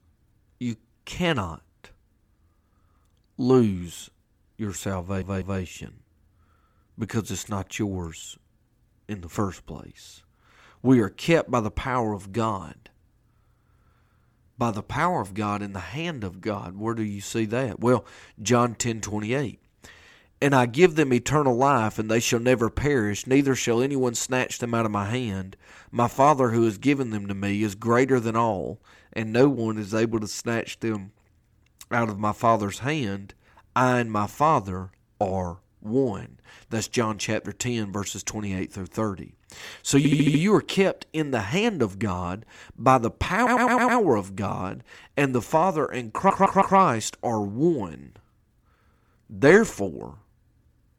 you cannot lose your salvation because it's not yours in the first place we are kept by the power of god by the power of god in the hand of god where do you see that well john 10:28 and i give them eternal life and they shall never perish neither shall anyone snatch them out of my hand my father who has given them to me is greater than all and no one is able to snatch them out of my Father's hand. I and my Father are one. That's John chapter 10, verses 28 through 30. So you are kept in the hand of God by the power of God, and the Father and Christ are one. Therefore,